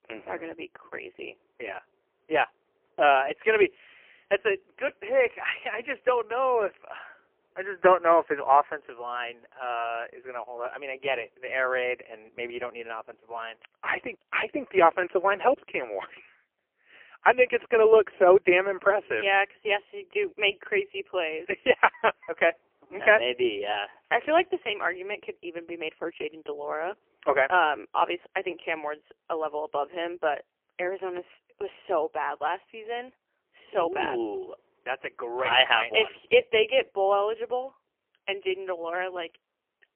are going to be crazy. Yeah, yeah. Uh, it's going to be that's a good pick. I, I just don't know if I just don't know if his offensive line uh is going to hold up. I mean, I get it, the air raid, and maybe you don't need an offensive line. I think I think the offensive line helps Cam Ward. I think it's going to look so damn impressive. Yeah, because he has to do make crazy plays. yeah. Okay. Okay. Yeah, maybe, yeah. I feel like the same argument could even be made for Jaden Delora. Okay. Um, obviously, I think Cam Ward's a level above him, but Arizona was so bad last season, so Ooh, bad. That's a great. I point. have one. If, if they get bull eligible, and Jaden Delora like